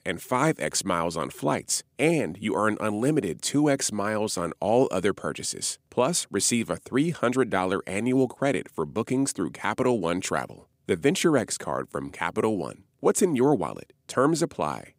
and 5x miles on flights, and you earn unlimited 2x miles on all other purchases. Plus, receive a $300 annual credit for bookings through Capital One Travel. The Venture X Card from Capital One. What's in your wallet? Terms apply.